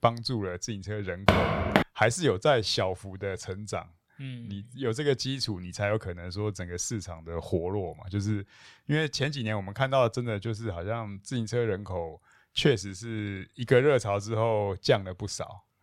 帮助了自行车人口还是有在小幅的成长。嗯，你有这个基础，你才有可能说整个市场的活络嘛。就是因为前几年我们看到，真的就是好像自行车人口确实是一个热潮之后降了不少